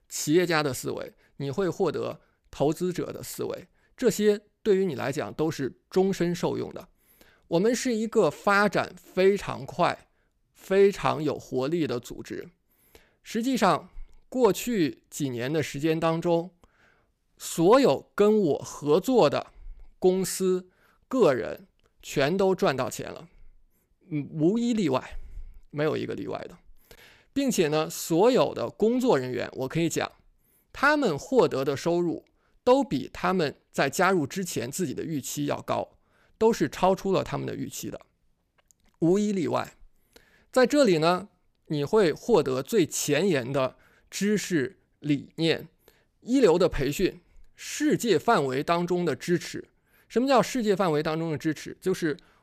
企业家的思维，你会获得。投资者的思维，这些对于你来讲都是终身受用的。我们是一个发展非常快、非常有活力的组织。实际上，过去几年的时间当中，所有跟我合作的公司、个人全都赚到钱了，嗯，无一例外，没有一个例外的，并且呢，所有的工作人员，我可以讲，他们获得的收入。都比他们在加入之前自己的预期要高，都是超出了他们的预期的，无一例外。在这里呢，你会获得最前沿的知识理念、一流的培训、世界范围当中的支持。什么叫世界范围当中的支持？就是